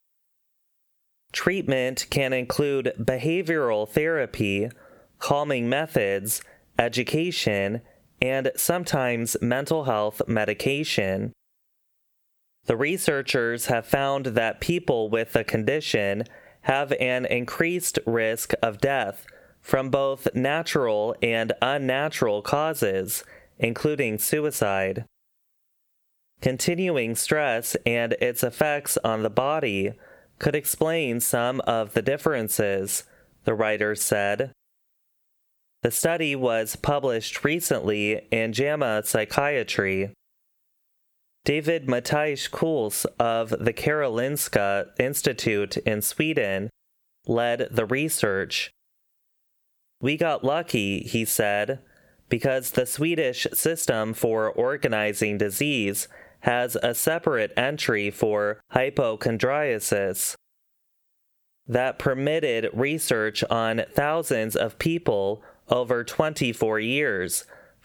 Treatment can include behavioral therapy, calming methods, education, and sometimes mental health medication. The researchers have found that people with the condition have an increased risk of death from both natural and unnatural causes including suicide continuing stress and its effects on the body could explain some of the differences the writer said the study was published recently in jama psychiatry david matthijs kools of the karolinska institute in sweden led the research We got lucky, he said, because the Swedish system for organizing disease has a separate entry for hypochondriasis that permitted research on thousands of people over 24 years,